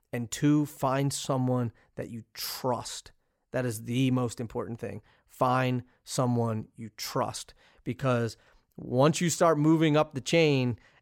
And two, find someone that you trust. That is the most important thing. Find someone you trust. Because once you start moving up the chain